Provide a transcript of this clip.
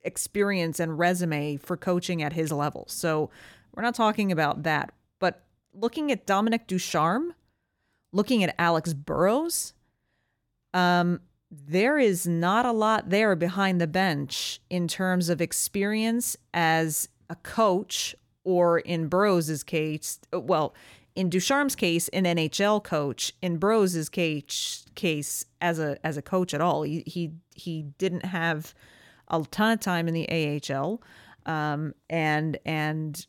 experience and resume for coaching at his level. So we're not talking about that. But looking at Dominic Ducharme, looking at Alex Burrows, um, there is not a lot there behind the bench in terms of experience as a coach or in Burrows's case, well. In Ducharme's case, an NHL coach. In Bros's case, case, as a as a coach at all. He he didn't have a ton of time in the AHL, um, and and